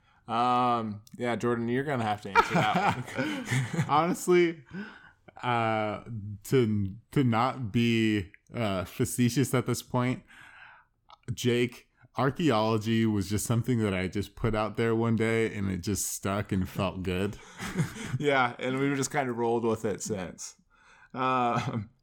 Um, yeah, Jordan, you're going to have to answer that one. Honestly, uh, to, to not be uh, facetious at this point, Jake archaeology was just something that i just put out there one day and it just stuck and felt good yeah and we were just kind of rolled with it since uh,